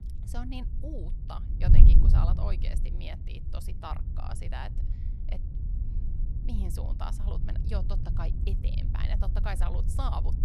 se on niin uutta jotenkin, kun sä alat oikeasti miettiä tosi tarkkaa sitä, että, että mihin suuntaan sä haluat mennä. Joo, totta kai eteenpäin ja totta kai sä haluat